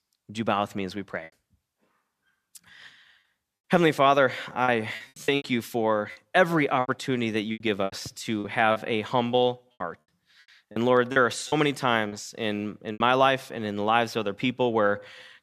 do bow with me as we pray heavenly father i thank you for every opportunity that you give us to have a humble heart and lord there are so many times in, in my life and in the lives of other people where